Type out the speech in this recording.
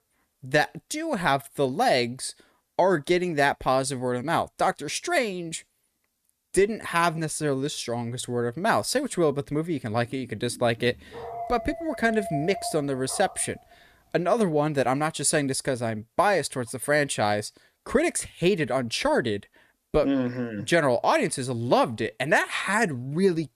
that do have the legs are getting that positive word of mouth dr strange didn't have necessarily the strongest word of mouth. Say what you will about the movie, you can like it, you can dislike it. But people were kind of mixed on the reception. Another one that I'm not just saying this because I'm biased towards the franchise, critics hated Uncharted, but mm-hmm. general audiences loved it. And that had really